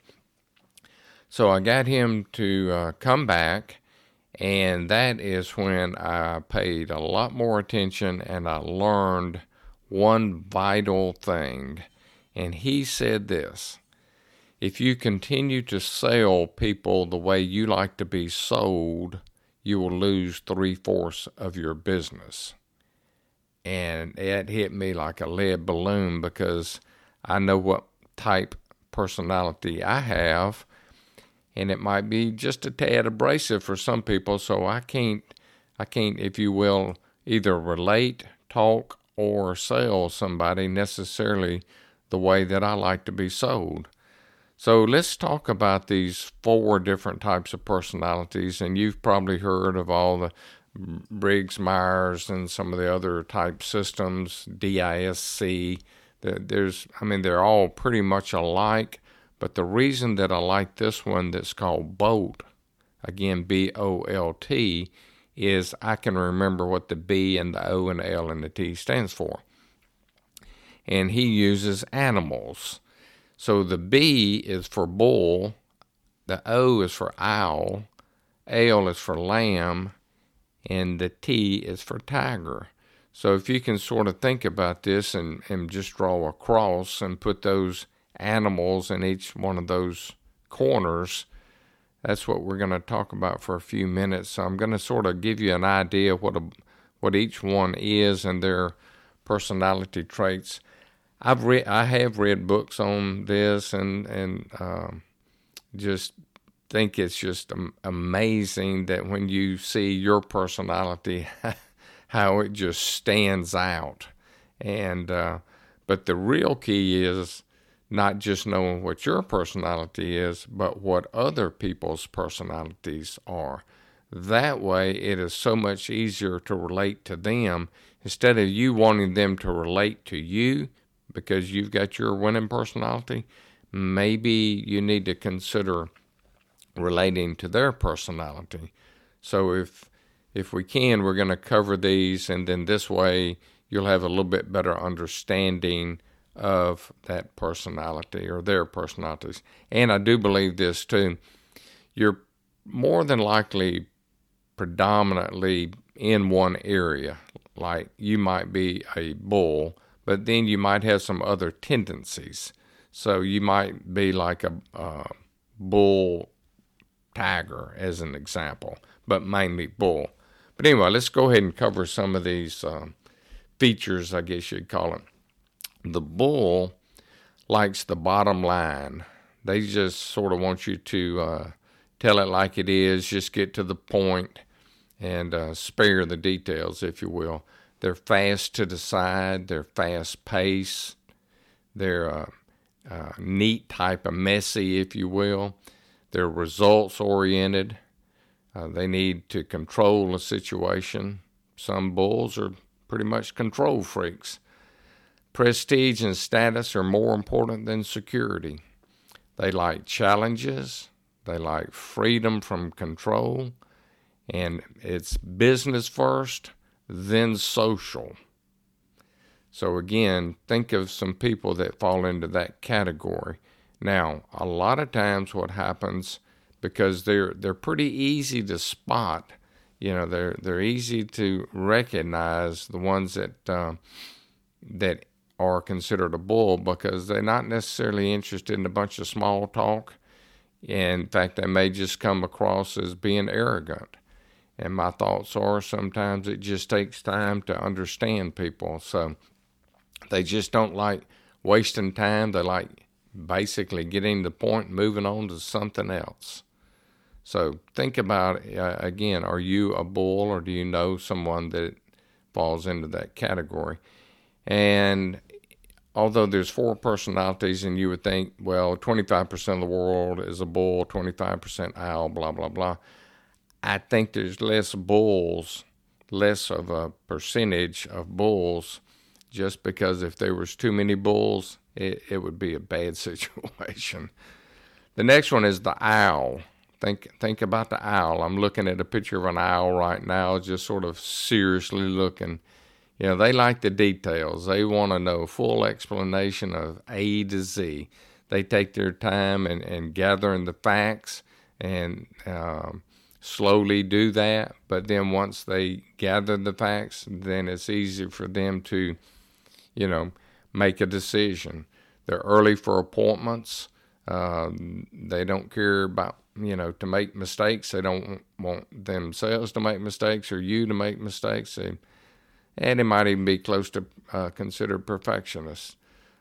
so i got him to uh, come back and that is when i paid a lot more attention and i learned one vital thing and he said this if you continue to sell people the way you like to be sold, you will lose three fourths of your business. And it hit me like a lead balloon because I know what type of personality I have and it might be just a tad abrasive for some people, so I can't I can't, if you will, either relate, talk or sell somebody necessarily the way that I like to be sold. So let's talk about these four different types of personalities and you've probably heard of all the Briggs Myers and some of the other type systems DISC there's I mean they're all pretty much alike but the reason that I like this one that's called BOLT again B O L T is I can remember what the B and the O and the L and the T stands for and he uses animals so, the B is for bull, the O is for owl, L is for lamb, and the T is for tiger. So, if you can sort of think about this and, and just draw a cross and put those animals in each one of those corners, that's what we're going to talk about for a few minutes. So, I'm going to sort of give you an idea of what, a, what each one is and their personality traits. I've read. I have read books on this, and and um, just think it's just amazing that when you see your personality, how it just stands out. And uh, but the real key is not just knowing what your personality is, but what other people's personalities are. That way, it is so much easier to relate to them instead of you wanting them to relate to you. Because you've got your winning personality, maybe you need to consider relating to their personality. So, if, if we can, we're going to cover these, and then this way you'll have a little bit better understanding of that personality or their personalities. And I do believe this too you're more than likely predominantly in one area, like you might be a bull. But then you might have some other tendencies, so you might be like a uh, bull tiger, as an example. But mainly bull. But anyway, let's go ahead and cover some of these uh, features, I guess you'd call them. The bull likes the bottom line. They just sort of want you to uh, tell it like it is. Just get to the point and uh, spare the details, if you will. They're fast to decide. They're fast paced. They're a, a neat type of messy, if you will. They're results oriented. Uh, they need to control a situation. Some bulls are pretty much control freaks. Prestige and status are more important than security. They like challenges. They like freedom from control. And it's business first then social. So again think of some people that fall into that category Now a lot of times what happens because they're they're pretty easy to spot you know they're they're easy to recognize the ones that uh, that are considered a bull because they're not necessarily interested in a bunch of small talk in fact they may just come across as being arrogant and my thoughts are sometimes it just takes time to understand people so they just don't like wasting time they like basically getting the point moving on to something else so think about uh, again are you a bull or do you know someone that falls into that category and although there's four personalities and you would think well 25% of the world is a bull 25% owl blah blah blah I think there's less bulls, less of a percentage of bulls, just because if there was too many bulls, it, it would be a bad situation. The next one is the owl. Think think about the owl. I'm looking at a picture of an owl right now, just sort of seriously looking. You know, they like the details. They want to know full explanation of A to Z. They take their time and gathering the facts and um Slowly do that, but then once they gather the facts, then it's easier for them to, you know, make a decision. They're early for appointments. Uh, they don't care about, you know, to make mistakes. They don't want themselves to make mistakes or you to make mistakes. They, and it might even be close to uh, considered perfectionists.